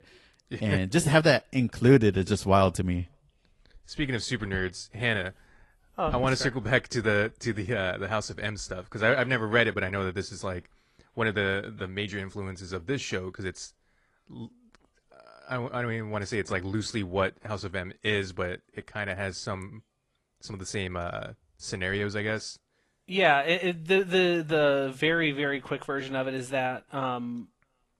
yeah. and just to have that included is just wild to me. Speaking of super nerds, Hannah, oh, I want to circle back to the to the uh, the House of M stuff because I've never read it, but I know that this is like one of the the major influences of this show because it's I don't, I don't even want to say it's like loosely what House of M is, but it kind of has some. Some of the same uh, scenarios, I guess. Yeah, it, it, the the the very very quick version of it is that um,